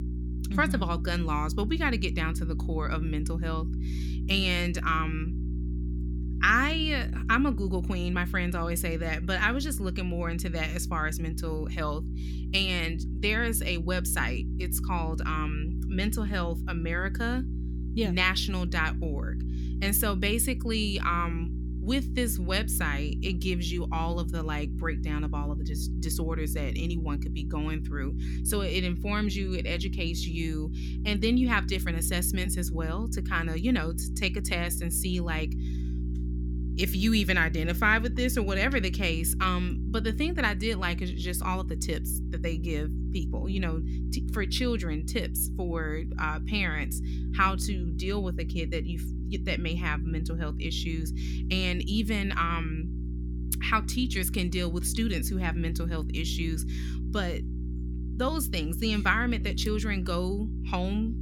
First mm-hmm. of all, gun laws, but we got to get down to the core of mental health and um I, I'm a Google queen. My friends always say that, but I was just looking more into that as far as mental health. And there is a website it's called um, mental health, America yeah. national.org. And so basically um, with this website, it gives you all of the like breakdown of all of the dis- disorders that anyone could be going through. So it informs you, it educates you and then you have different assessments as well to kind of, you know, to take a test and see like, if you even identify with this or whatever the case um but the thing that i did like is just all of the tips that they give people you know t- for children tips for uh, parents how to deal with a kid that you that may have mental health issues and even um how teachers can deal with students who have mental health issues but those things the environment that children go home